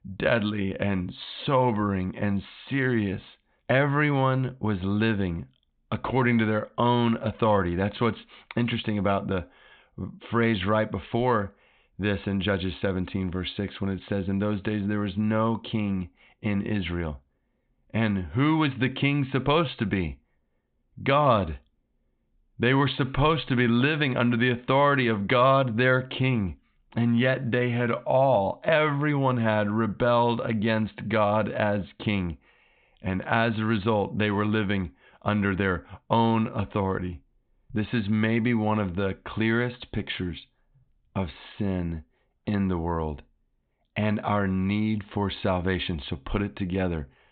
deadly and sobering and serious Everyone was living according to their own authority. That's what's interesting about the phrase right before this in Judges 17, verse 6, when it says, In those days, there was no king in Israel. And who was the king supposed to be? God. They were supposed to be living under the authority of God, their king. And yet they had all, everyone had rebelled against God as king. And as a result, they were living under their own authority. This is maybe one of the clearest pictures of sin in the world and our need for salvation. So put it together,